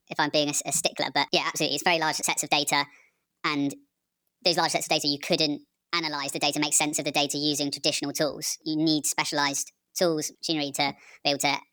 if I'm being a, a stickler, but yeah, absolutely, it's very large sets of data, and those large sets of data you couldn't analyze the data, make sense of the data using traditional tools. You need specialized tools, machinery to be able to